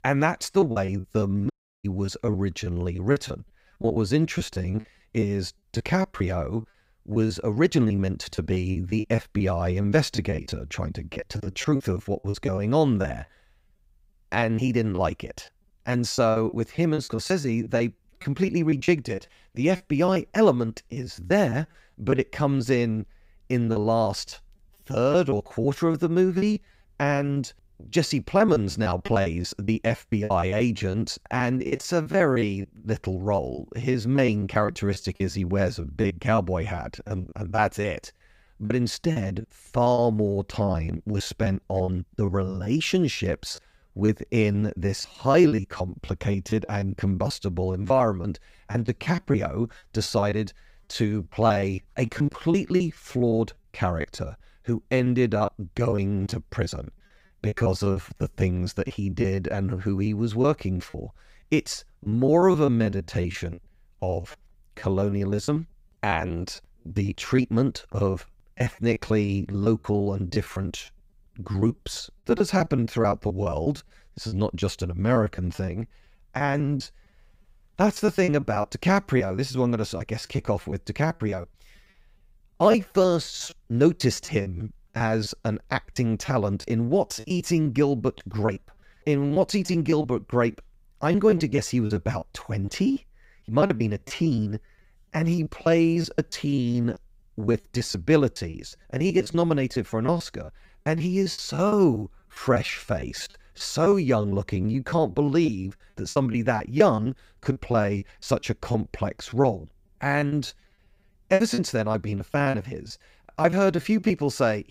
And that's the way the movie was originally written. What was interesting is DiCaprio was originally meant to be the FBI investigator trying to get to the truth of what was going on there, and he didn't like it. And so, with him and Scorsese, they Completely rejigged it. The FBI element is there, but it comes in in the last third or quarter of the movie. And Jesse Plemons now plays the FBI agent, and it's a very little role. His main characteristic is he wears a big cowboy hat, and, and that's it. But instead, far more time was spent on the relationships. Within this highly complicated and combustible environment, and DiCaprio decided to play a completely flawed character who ended up going to prison because of the things that he did and who he was working for. It's more of a meditation of colonialism and the treatment of ethnically local and different groups that has happened throughout the world this is not just an american thing and that's the thing about dicaprio this is what i'm going to i guess kick off with dicaprio i first noticed him as an acting talent in what's eating gilbert grape in what's eating gilbert grape i'm going to guess he was about 20 he might have been a teen and he plays a teen with disabilities and he gets nominated for an oscar and he is so fresh-faced so young-looking you can't believe that somebody that young could play such a complex role and ever since then i've been a fan of his i've heard a few people say